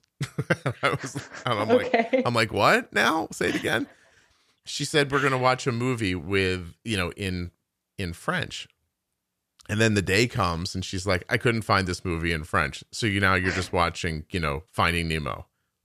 i was I'm okay. like i'm like what now say it again she said we're gonna watch a movie with you know, in in French. And then the day comes and she's like, I couldn't find this movie in French. So you now you're just watching, you know, Finding Nemo.